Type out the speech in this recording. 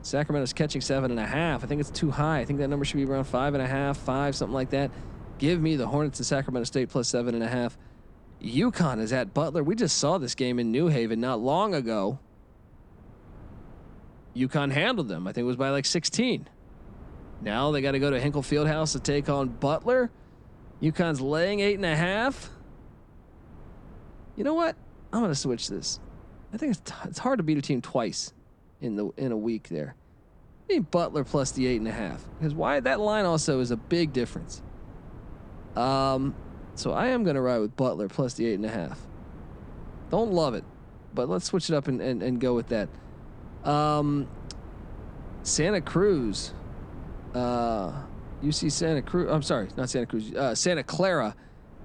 sacramento's catching seven and a half i think it's too high i think that number should be around five and a half five something like that give me the hornets and sacramento state plus seven and a half yukon is at butler we just saw this game in new haven not long ago Yukon handled them. I think it was by like 16. Now they got to go to Hinkle Fieldhouse to take on Butler. Yukon's laying eight and a half. You know what? I'm going to switch this. I think it's t- it's hard to beat a team twice in the in a week there. I mean Butler plus the eight and a half. Because why that line also is a big difference. Um, so I am gonna ride with Butler plus the eight and a half. Don't love it, but let's switch it up and and, and go with that. Um, Santa Cruz, uh, UC Santa Cruz. I'm sorry, not Santa Cruz. Uh, Santa Clara